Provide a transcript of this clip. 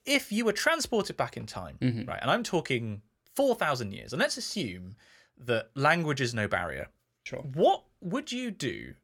if you were transported back in time mm-hmm. right and i'm talking 4 000 years and let's assume that language is no barrier sure what would you do